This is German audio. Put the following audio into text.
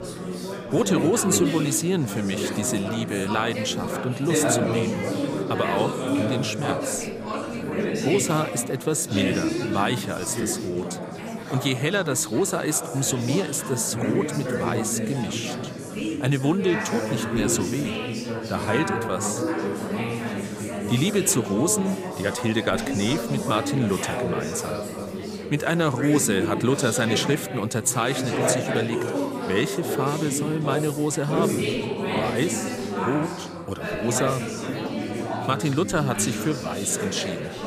Rote Rosen symbolisieren für mich diese Liebe, Leidenschaft und Lust zum Leben, aber auch den Schmerz. Rosa ist etwas milder, weicher als das Rot, und je heller das Rosa ist, umso mehr ist das Rot mit Weiß gemischt eine wunde tut nicht mehr so weh da heilt etwas die liebe zu rosen die hat hildegard knef mit martin luther gemeinsam mit einer rose hat luther seine schriften unterzeichnet und sich überlegt welche farbe soll meine rose haben weiß rot oder rosa martin luther hat sich für weiß entschieden